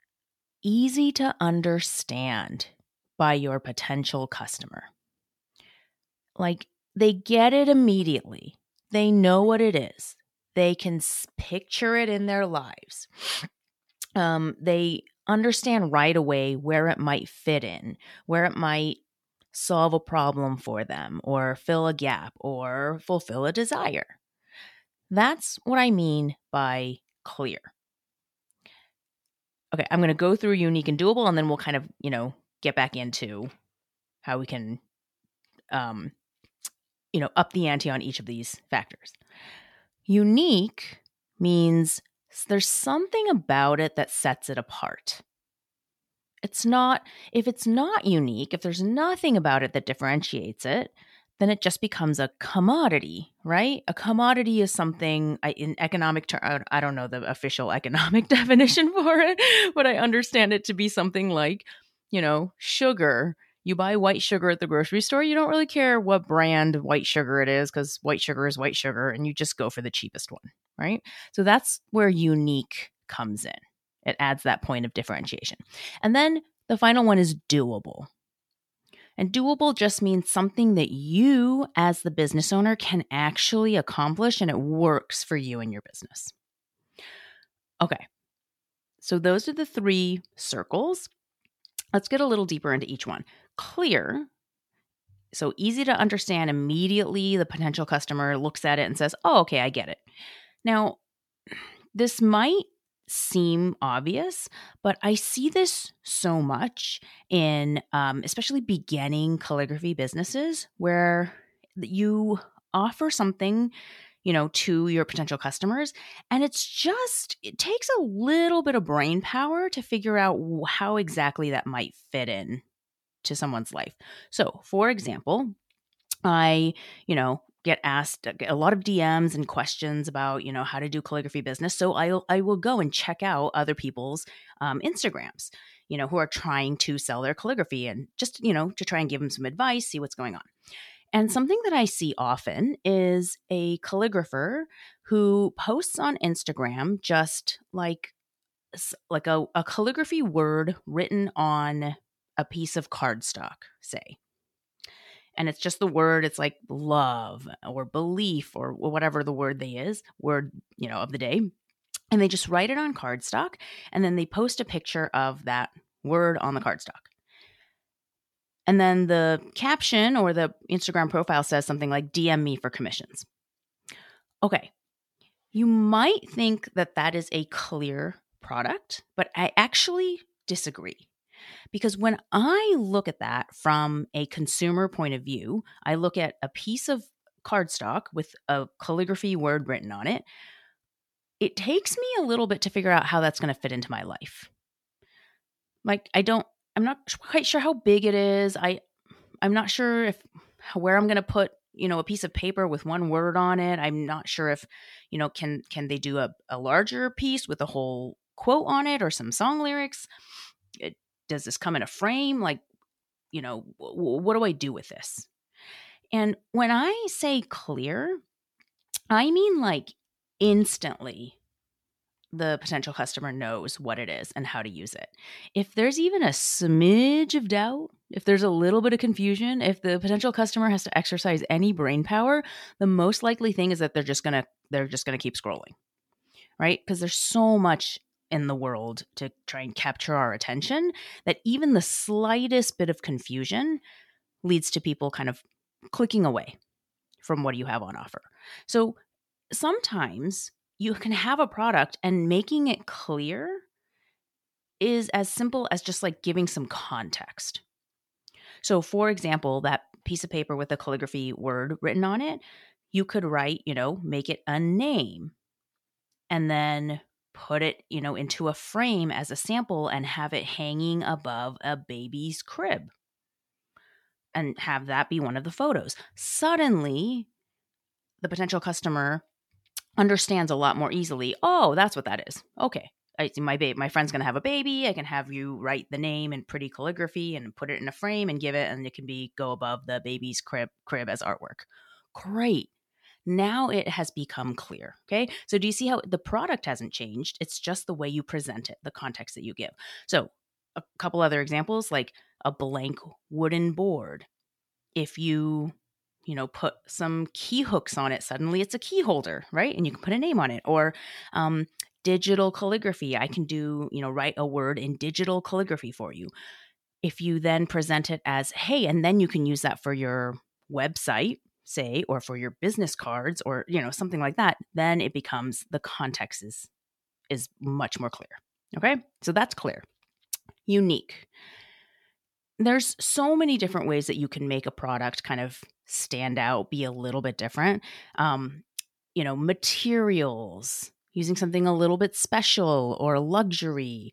easy to understand by your potential customer. Like they get it immediately. They know what it is. They can picture it in their lives. Um, they understand right away where it might fit in, where it might solve a problem for them, or fill a gap, or fulfill a desire. That's what I mean by clear. Okay, I'm going to go through unique and doable and then we'll kind of, you know, get back into how we can um you know, up the ante on each of these factors. Unique means there's something about it that sets it apart. It's not if it's not unique, if there's nothing about it that differentiates it, then it just becomes a commodity right a commodity is something I, in economic term i don't know the official economic definition for it but i understand it to be something like you know sugar you buy white sugar at the grocery store you don't really care what brand of white sugar it is because white sugar is white sugar and you just go for the cheapest one right so that's where unique comes in it adds that point of differentiation and then the final one is doable and doable just means something that you, as the business owner, can actually accomplish and it works for you and your business. Okay. So those are the three circles. Let's get a little deeper into each one. Clear. So easy to understand. Immediately, the potential customer looks at it and says, Oh, okay, I get it. Now, this might. Seem obvious, but I see this so much in um, especially beginning calligraphy businesses where you offer something, you know, to your potential customers, and it's just it takes a little bit of brain power to figure out how exactly that might fit in to someone's life. So, for example, I, you know, get asked a lot of dms and questions about you know how to do calligraphy business so I'll, i will go and check out other people's um, instagrams you know who are trying to sell their calligraphy and just you know to try and give them some advice see what's going on and something that i see often is a calligrapher who posts on instagram just like like a, a calligraphy word written on a piece of cardstock say and it's just the word it's like love or belief or whatever the word they is word you know of the day and they just write it on cardstock and then they post a picture of that word on the cardstock and then the caption or the instagram profile says something like dm me for commissions okay you might think that that is a clear product but i actually disagree because when i look at that from a consumer point of view i look at a piece of cardstock with a calligraphy word written on it it takes me a little bit to figure out how that's going to fit into my life like i don't i'm not quite sure how big it is i i'm not sure if where i'm going to put you know a piece of paper with one word on it i'm not sure if you know can can they do a, a larger piece with a whole quote on it or some song lyrics it, does this come in a frame like you know w- w- what do i do with this and when i say clear i mean like instantly the potential customer knows what it is and how to use it if there's even a smidge of doubt if there's a little bit of confusion if the potential customer has to exercise any brain power the most likely thing is that they're just going to they're just going to keep scrolling right because there's so much In the world to try and capture our attention, that even the slightest bit of confusion leads to people kind of clicking away from what you have on offer. So sometimes you can have a product and making it clear is as simple as just like giving some context. So, for example, that piece of paper with a calligraphy word written on it, you could write, you know, make it a name and then put it you know into a frame as a sample and have it hanging above a baby's crib and have that be one of the photos. Suddenly, the potential customer understands a lot more easily, oh, that's what that is. Okay, I see my ba- my friend's gonna have a baby. I can have you write the name in pretty calligraphy and put it in a frame and give it and it can be go above the baby's crib crib as artwork. Great. Now it has become clear. Okay. So, do you see how the product hasn't changed? It's just the way you present it, the context that you give. So, a couple other examples like a blank wooden board. If you, you know, put some key hooks on it, suddenly it's a key holder, right? And you can put a name on it. Or um, digital calligraphy. I can do, you know, write a word in digital calligraphy for you. If you then present it as, hey, and then you can use that for your website say or for your business cards or you know something like that then it becomes the context is is much more clear okay so that's clear unique there's so many different ways that you can make a product kind of stand out be a little bit different um you know materials using something a little bit special or luxury